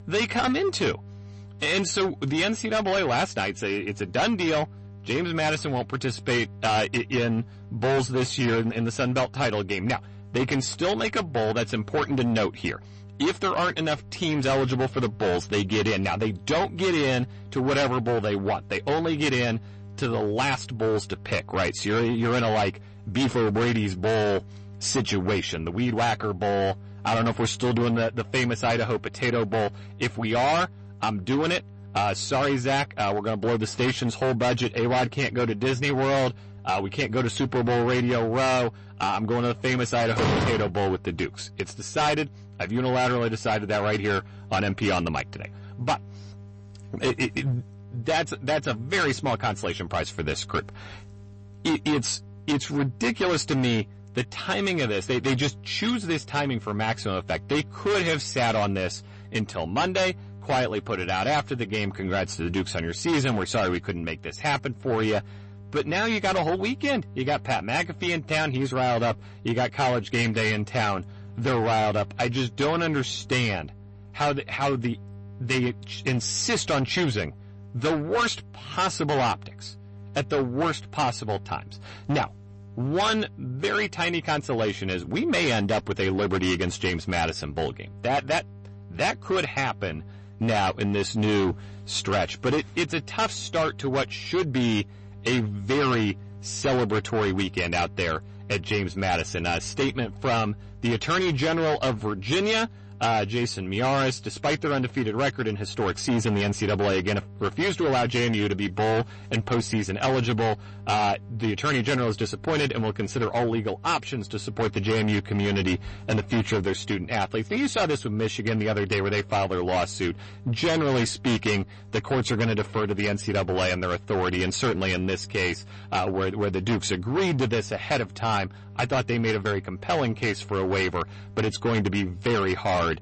they come into and so the ncaa last night said it's a done deal james madison won't participate uh, in bowls this year in, in the sun belt title game now they can still make a bowl. That's important to note here. If there aren't enough teams eligible for the bulls, they get in. Now, they don't get in to whatever bowl they want. They only get in to the last bulls to pick, right? So you're, you're in a like Beef Brady's bowl situation, the Weed Whacker bowl. I don't know if we're still doing the, the famous Idaho Potato Bowl. If we are, I'm doing it. Uh, sorry, Zach. Uh, we're going to blow the station's whole budget. AWOD can't go to Disney World. Uh, we can't go to Super Bowl Radio Row. Uh, I'm going to the famous Idaho Potato Bowl with the Dukes. It's decided. I've unilaterally decided that right here on MP on the mic today. But it, it, it, that's that's a very small consolation prize for this group. It, it's it's ridiculous to me the timing of this. They they just choose this timing for maximum effect. They could have sat on this until Monday, quietly put it out after the game. Congrats to the Dukes on your season. We're sorry we couldn't make this happen for you. But now you got a whole weekend. You got Pat McAfee in town. He's riled up. You got College Game Day in town. They're riled up. I just don't understand how how the they insist on choosing the worst possible optics at the worst possible times. Now, one very tiny consolation is we may end up with a Liberty against James Madison bowl game. That that that could happen now in this new stretch. But it it's a tough start to what should be. A very celebratory weekend out there at James Madison. A statement from the Attorney General of Virginia, uh, Jason Miaris. Despite their undefeated record and historic season, the NCAA again refused to allow JMU to be bowl and postseason eligible. Uh, the attorney general is disappointed and will consider all legal options to support the JMU community and the future of their student athletes. Now you saw this with Michigan the other day, where they filed their lawsuit. Generally speaking, the courts are going to defer to the NCAA and their authority. And certainly in this case, uh, where where the Dukes agreed to this ahead of time, I thought they made a very compelling case for a waiver. But it's going to be very hard